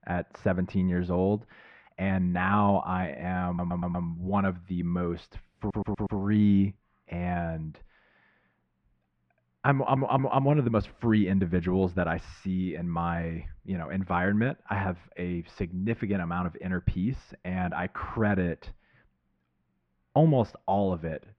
at 17 years old, And now I am one of the most free and I'm, I'm one of the most free individuals that I see in my you know environment. I have a significant amount of inner peace, and I credit. Almost all of it